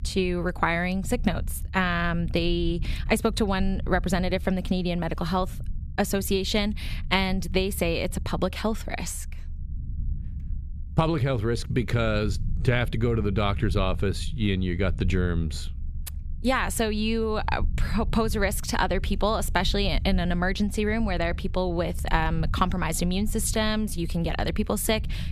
to requiring sick notes. Um, they, I spoke to one representative from the Canadian Medical Health Association, and they say it's a public health risk. Public health risk because to have to go to the doctor's office and you got the germs. Yeah, so you pose a risk to other people, especially in an emergency room where there are people with um, compromised immune systems. You can get other people sick.